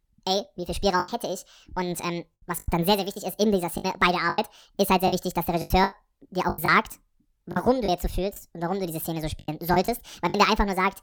Ey, wie viel Spielraum hätte ich? Und ähm, was auch dann sehr, sehr wichtig ist in dieser Szene bei der Arbeit, ist halt sehr wichtig, dass der Regisseur dir auch sagt, Warum du jetzt so fühlst und warum du diese Szene so spielen solltest. Weil wenn der einfach nur sagt,